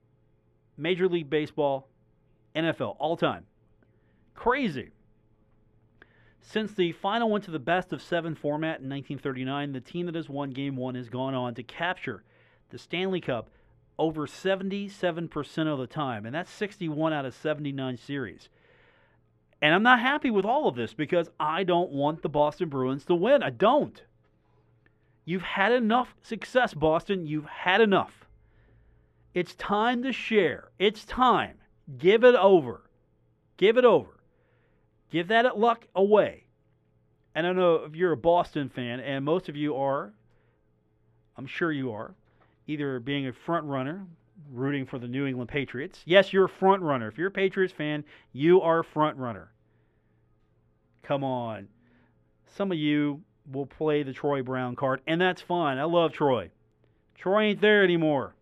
major league baseball, nfl all time. crazy. Since the final went to the best of seven format in 1939, the team that has won game one has gone on to capture the Stanley Cup over 77% of the time. And that's 61 out of 79 series. And I'm not happy with all of this because I don't want the Boston Bruins to win. I don't. You've had enough success, Boston. You've had enough. It's time to share. It's time. Give it over. Give it over. Give that luck away, and I know if you're a Boston fan, and most of you are, I'm sure you are, either being a front runner, rooting for the New England Patriots. Yes, you're a front runner. If you're a Patriots fan, you are a front runner. Come on, some of you will play the Troy Brown card, and that's fine. I love Troy. Troy ain't there anymore.